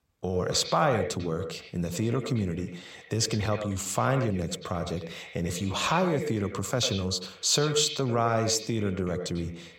or aspire to work in the theater community, this can help you find your next project. And if you hire theater professionals, search the Rise Theater directory